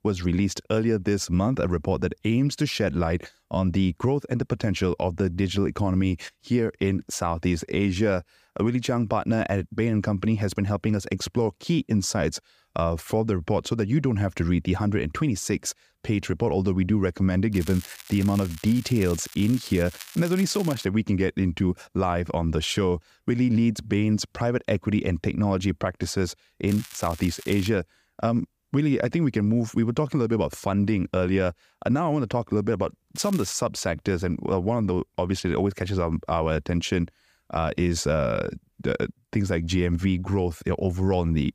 was released earlier this month. A report that aims to shed light on the growth and the potential of the digital economy here in Southeast Asia. A Willie Chang partner at Bain Company has been helping us explore key insights. Uh, for the report, so that you don't have to read the 126-page report, although we do recommend it, given the amount of details in here, and there's only so much that we can get into live on the show. Really leads bain's private equity and technology practices in Southeast Asia. Um, really, I think we can move. We were talking a little bit about funding earlier, and now I want to talk a little bit about some of the subsectors, and uh, one of the obviously it always catches our, our attention. Uh, is uh, the things like GMV growth you know, overall in the